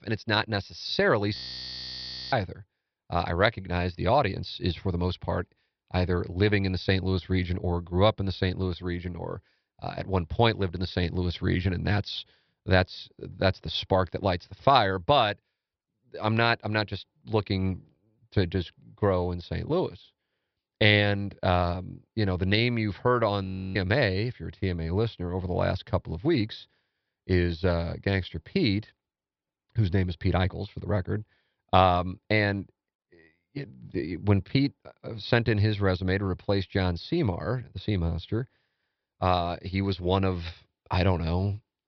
And it's not necessarily either. Uh, I recognize the audience is for the most part either living in the St. Louis region or grew up in the St. Louis region or uh, at one point lived in the St. Louis region, and that's that's that's the spark that lights the fire, but I'm not I'm not just looking to just grow in St. Louis, and um, you know the name you've heard on TMA if you're a TMA listener over the last couple of weeks is uh, Gangster Pete, whose name is Pete Eichels for the record, um, and it, it, when Pete sent in his resume to replace John Seymour, the seamonster uh, he was one of I don't know.